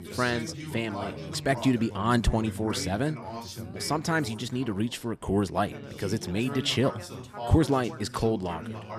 friends, family, expect you to be on 24 7. Well, sometimes you just need to reach for a Coors Light because it's made to chill. Coors Light is cold lagered,